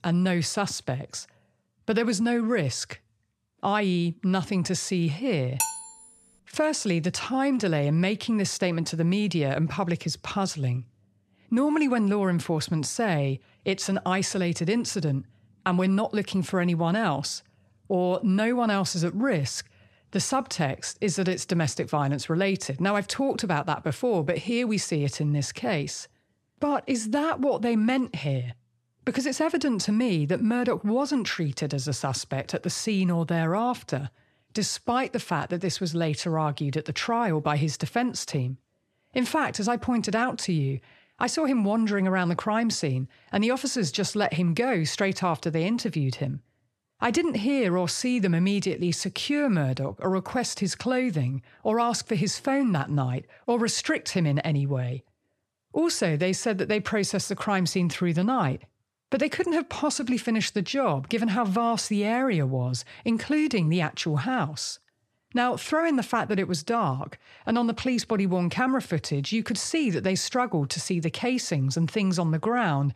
and no suspects, but there was no risk, i.e. nothing to see here. Firstly, the time delay in making this statement to the media and public is puzzling. Normally, when law enforcement say, it's an isolated incident and we're not looking for anyone else, or no one else is at risk, the subtext is that it's domestic violence related. Now, I've talked about that before, but here we see it in this case. But is that what they meant here? Because it's evident to me that Murdoch wasn't treated as a suspect at the scene or thereafter. Despite the fact that this was later argued at the trial by his defense team. In fact, as I pointed out to you, I saw him wandering around the crime scene, and the officers just let him go straight after they interviewed him. I didn't hear or see them immediately secure Murdoch or request his clothing or ask for his phone that night or restrict him in any way. Also, they said that they processed the crime scene through the night. But they couldn't have possibly finished the job given how vast the area was, including the actual house. Now, throw in the fact that it was dark, and on the police body worn camera footage, you could see that they struggled to see the casings and things on the ground.